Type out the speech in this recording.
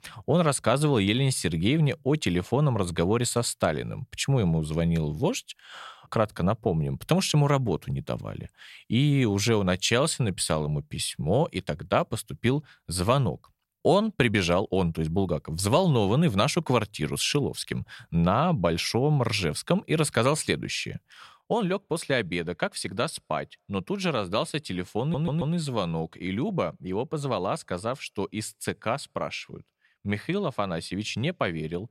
он рассказывал Елене Сергеевне о телефонном разговоре со Сталиным. Почему ему звонил вождь? Кратко напомним. Потому что ему работу не давали. И уже он начался, написал ему письмо, и тогда поступил звонок. Он прибежал, он, то есть Булгаков, взволнованный в нашу квартиру с Шиловским на Большом Ржевском и рассказал следующее. Он лег после обеда, как всегда, спать, но тут же раздался телефонный звонок, и Люба его позвала, сказав, что из ЦК спрашивают. Михаил Афанасьевич не поверил,